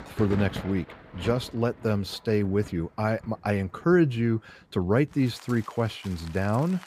for the next week. Just let them stay with you. I, I encourage you to write these three questions down